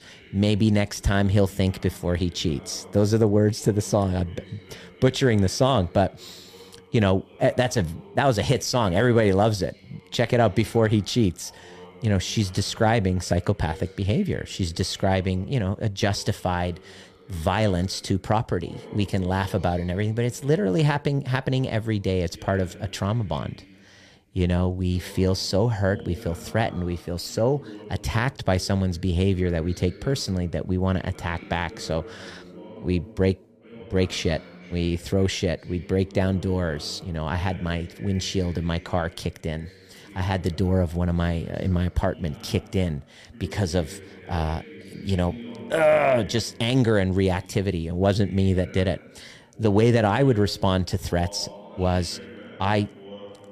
maybe next time he'll think before he cheats those are the words to the song I'm butchering the song but you know that's a that was a hit song everybody loves it check it out before he cheats you know she's describing psychopathic behavior she's describing you know a justified violence to property we can laugh about it and everything but it's literally happening happening every day it's part of a trauma bond you know, we feel so hurt. We feel threatened. We feel so attacked by someone's behavior that we take personally that we want to attack back. So, we break, break shit. We throw shit. We break down doors. You know, I had my windshield in my car kicked in. I had the door of one of my in my apartment kicked in because of uh, you know ugh, just anger and reactivity. It wasn't me that did it. The way that I would respond to threats was I.